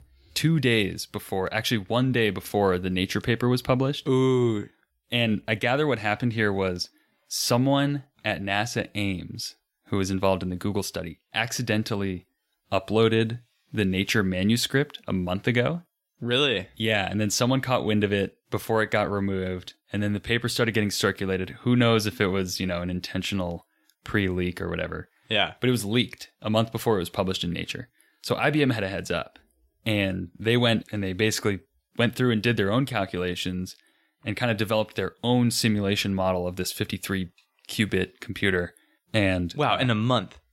two days before, actually one day before the Nature paper was published. Ooh. And I gather what happened here was someone at NASA Ames who was involved in the Google study accidentally uploaded the Nature manuscript a month ago Really Yeah and then someone caught wind of it before it got removed and then the paper started getting circulated who knows if it was you know an intentional pre-leak or whatever Yeah but it was leaked a month before it was published in Nature So IBM had a heads up and they went and they basically went through and did their own calculations and kind of developed their own simulation model of this 53 qubit computer and wow, in a month,